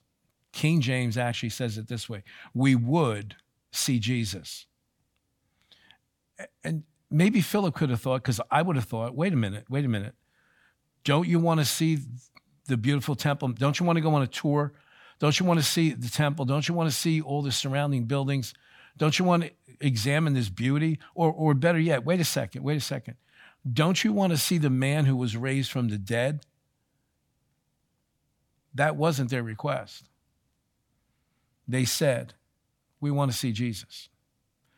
King James actually says it this way We would see Jesus. And maybe Philip could have thought, because I would have thought, Wait a minute, wait a minute. Don't you want to see the beautiful temple? Don't you want to go on a tour? Don't you want to see the temple? Don't you want to see all the surrounding buildings? Don't you want to examine this beauty? Or, or better yet, wait a second, wait a second. Don't you want to see the man who was raised from the dead? That wasn't their request. They said, We want to see Jesus.